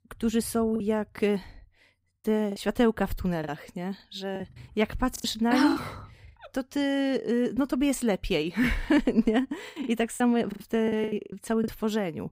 którzy są jak te światełka w tunelach, nie? że jak patrzysz na Ach. nich to ty no tobie jest lepiej Nie? i tak samo w tej, w całym tworzeniu